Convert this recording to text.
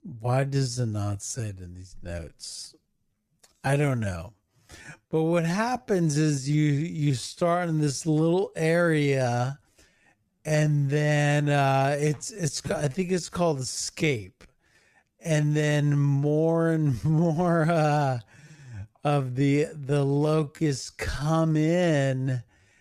why does it not say it in these notes i don't know but what happens is you you start in this little area and then uh, it's it's I think it's called escape. And then more and more uh, of the the locusts come in,